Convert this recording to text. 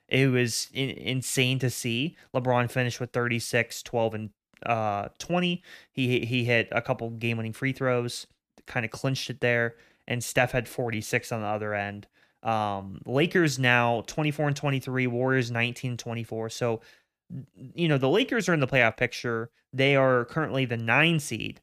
It was insane to see. LeBron finished with 36, 12, and uh, 20. He, he hit a couple game winning free throws, kind of clinched it there. And Steph had 46 on the other end. Um, Lakers now 24 and 23, Warriors 19 and 24. So, you know, the Lakers are in the playoff picture. They are currently the nine seed.